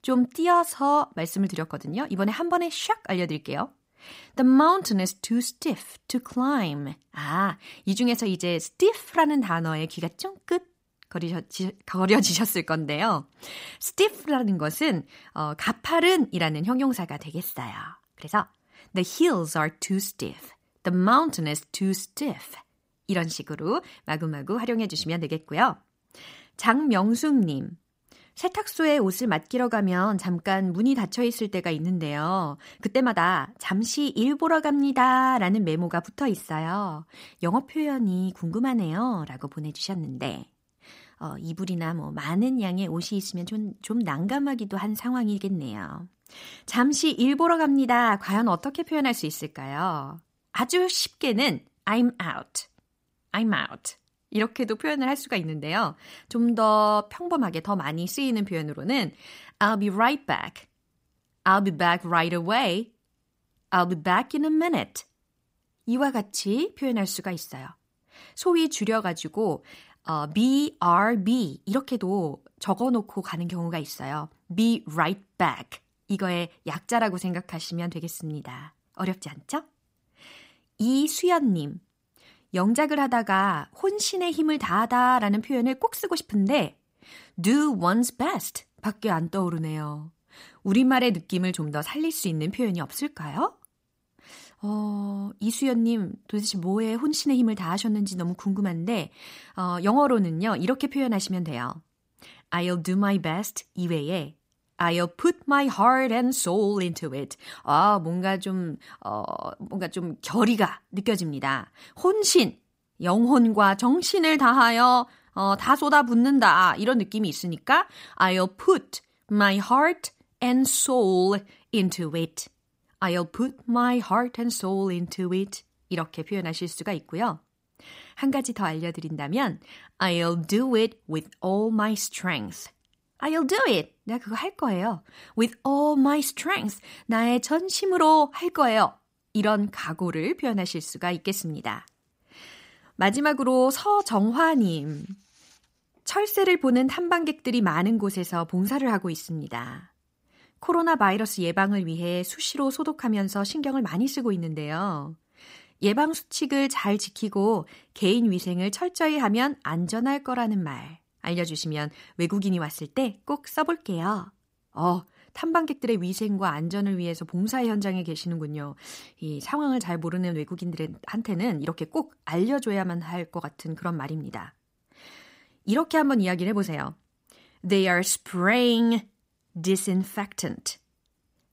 좀띄어서 말씀을 드렸거든요. 이번에 한 번에 샥 알려드릴게요. The mountain is too stiff to climb. 아, 이 중에서 이제 stiff라는 단어의 귀가 좀 끝! 거려지셨을 건데요. stiff라는 것은 어, 가파른이라는 형용사가 되겠어요. 그래서 The hills are too stiff. The mountain is too stiff. 이런 식으로 마구마구 활용해 주시면 되겠고요. 장명숙님. 세탁소에 옷을 맡기러 가면 잠깐 문이 닫혀 있을 때가 있는데요. 그때마다 잠시 일 보러 갑니다. 라는 메모가 붙어 있어요. 영어 표현이 궁금하네요. 라고 보내주셨는데, 어, 이불이나 뭐 많은 양의 옷이 있으면 좀, 좀 난감하기도 한 상황이겠네요. 잠시 일 보러 갑니다. 과연 어떻게 표현할 수 있을까요? 아주 쉽게는 I'm out, I'm out 이렇게도 표현을 할 수가 있는데요. 좀더 평범하게 더 많이 쓰이는 표현으로는 I'll be right back, I'll be back right away, I'll be back in a minute 이와 같이 표현할 수가 있어요. 소위 줄여가지고 B R B 이렇게도 적어놓고 가는 경우가 있어요. Be right back. 이거의 약자라고 생각하시면 되겠습니다. 어렵지 않죠? 이수연님, 영작을 하다가 혼신의 힘을 다하다라는 표현을 꼭 쓰고 싶은데, do one's best밖에 안 떠오르네요. 우리 말의 느낌을 좀더 살릴 수 있는 표현이 없을까요? 어, 이수연님, 도대체 뭐에 혼신의 힘을 다하셨는지 너무 궁금한데 어, 영어로는요 이렇게 표현하시면 돼요. I'll do my best 이외에. I'll put my heart and soul into it. 아, 뭔가 좀 어, 뭔가 좀결의가 느껴집니다. 혼신, 영혼과 정신을 다하여 어, 다 쏟아붓는다 이런 느낌이 있으니까 I'll put my heart and soul into it. I'll put my heart and soul into it. 이렇게 표현하실 수가 있고요. 한 가지 더 알려드린다면 I'll do it with all my strength. I'll do it. 내가 그거 할 거예요. With all my strength. 나의 전심으로 할 거예요. 이런 각오를 표현하실 수가 있겠습니다. 마지막으로 서정화님. 철새를 보는 탐방객들이 많은 곳에서 봉사를 하고 있습니다. 코로나 바이러스 예방을 위해 수시로 소독하면서 신경을 많이 쓰고 있는데요. 예방 수칙을 잘 지키고 개인 위생을 철저히 하면 안전할 거라는 말. 알려 주시면 외국인이 왔을 때꼭써 볼게요. 어, 탐방객들의 위생과 안전을 위해서 봉사 현장에 계시는군요. 이 상황을 잘 모르는 외국인들한테는 이렇게 꼭 알려 줘야만 할것 같은 그런 말입니다. 이렇게 한번 이야기를 해 보세요. They are spraying disinfectant.